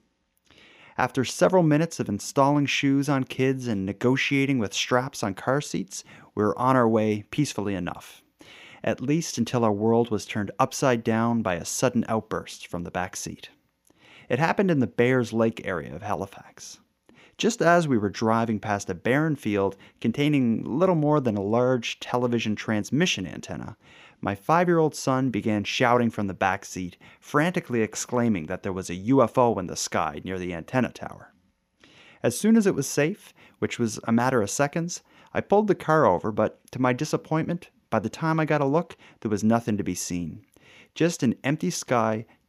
After several minutes of installing shoes on kids and negotiating with straps on car seats, we were on our way peacefully enough. At least until our world was turned upside down by a sudden outburst from the back seat. It happened in the Bear's Lake area of Halifax. Just as we were driving past a barren field containing little more than a large television transmission antenna, my five year old son began shouting from the back seat, frantically exclaiming that there was a UFO in the sky near the antenna tower. As soon as it was safe, which was a matter of seconds, I pulled the car over, but to my disappointment, by the time I got a look, there was nothing to be seen. Just an empty sky,